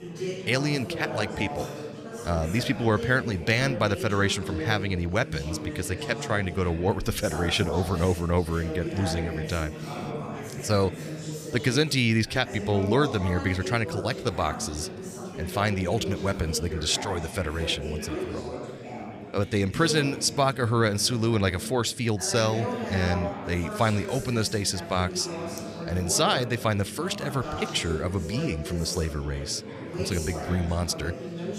alien cat-like people. Uh, these people were apparently banned by the Federation from having any weapons because they kept trying to go to war with the Federation over and over and over and get losing every time. So the Kazinti, these cat people, lured them here because they're trying to collect the boxes and find the ultimate weapon so they can destroy the Federation once and for all. But they imprison Spock, Uhura, and Sulu in like a force field cell and they finally open the stasis box. And inside, they find the first ever picture of a being from the slaver race. It looks like a big green monster.